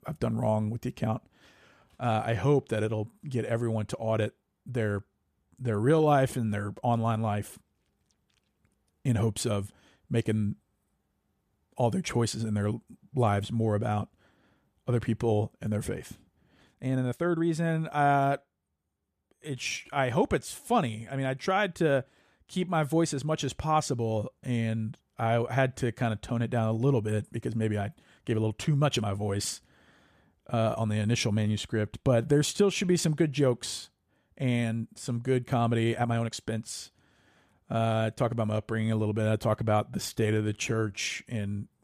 I've done wrong with the account. Uh, I hope that it'll get everyone to audit their their real life and their online life. In hopes of making all their choices in their lives more about other people and their faith. And then the third reason, uh, it's—I sh- hope it's funny. I mean, I tried to keep my voice as much as possible, and I had to kind of tone it down a little bit because maybe I gave a little too much of my voice uh, on the initial manuscript. But there still should be some good jokes and some good comedy at my own expense i uh, talk about my upbringing a little bit i talk about the state of the church in,